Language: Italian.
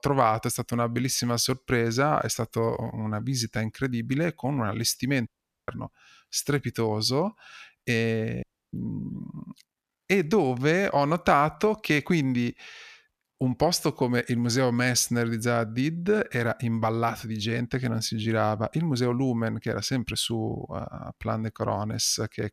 trovato è stata una bellissima sorpresa è stata una visita incredibile con un allestimento interno strepitoso e, e dove ho notato che quindi un posto come il museo Messner di Zadid era imballato di gente che non si girava, il museo Lumen che era sempre su uh, Plan de Corones che,